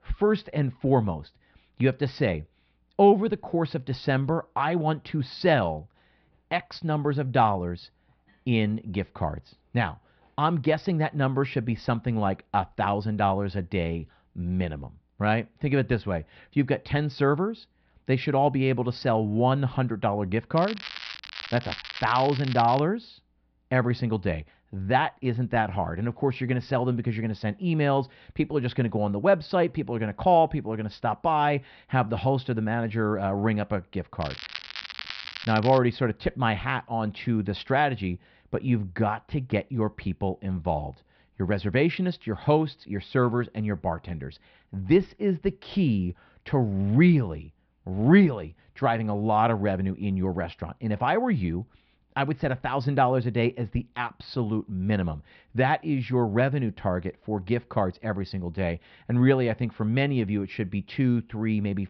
First and foremost, you have to say, over the course of December, I want to sell X numbers of dollars in gift cards. Now, I'm guessing that number should be something like $1,000 a day minimum, right? Think of it this way if you've got 10 servers, they should all be able to sell $100 gift card. That's $1,000 every single day that isn't that hard and of course you're going to sell them because you're going to send emails people are just going to go on the website people are going to call people are going to stop by have the host or the manager uh, ring up a gift card now i've already sort of tipped my hat onto the strategy but you've got to get your people involved your reservationist your hosts your servers and your bartenders this is the key to really really driving a lot of revenue in your restaurant and if i were you I would set thousand dollars a day as the absolute minimum. That is your revenue target for gift cards every single day. And really, I think for many of you, it should be two, three, maybe